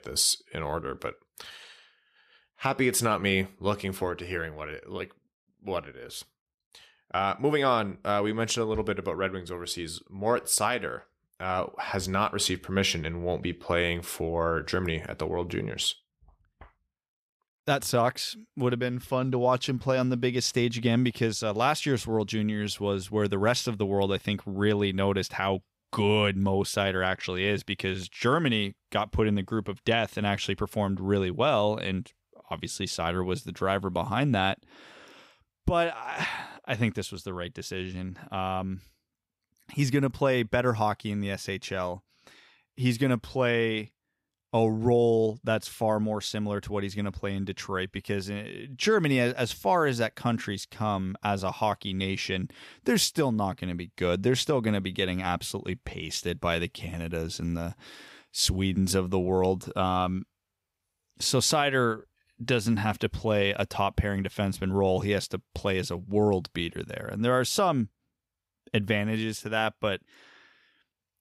this in order, but. Happy it's not me. Looking forward to hearing what it like, what it is. Uh, moving on, uh, we mentioned a little bit about Red Wings overseas. Moritz Sider uh, has not received permission and won't be playing for Germany at the World Juniors. That sucks. Would have been fun to watch him play on the biggest stage again because uh, last year's World Juniors was where the rest of the world, I think, really noticed how good Mo Sider actually is because Germany got put in the group of death and actually performed really well and. Obviously, Sider was the driver behind that, but I, I think this was the right decision. Um, he's going to play better hockey in the SHL. He's going to play a role that's far more similar to what he's going to play in Detroit because in Germany, as far as that country's come as a hockey nation, they're still not going to be good. They're still going to be getting absolutely pasted by the Canadas and the Swedes of the world. Um, so, Sider doesn't have to play a top pairing defenseman role he has to play as a world beater there and there are some advantages to that but